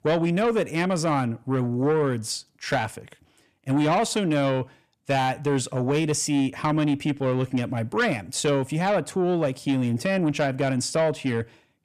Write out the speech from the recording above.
Well, we know that Amazon rewards traffic. And we also know that there's a way to see how many people are looking at my brand. So, if you have a tool like Helium 10, which I've got installed here,